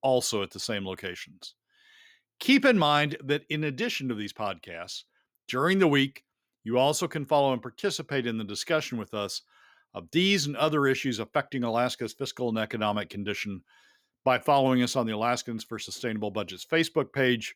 Also, at the same locations. Keep in mind that in addition to these podcasts, during the week, you also can follow and participate in the discussion with us of these and other issues affecting Alaska's fiscal and economic condition by following us on the Alaskans for Sustainable Budgets Facebook page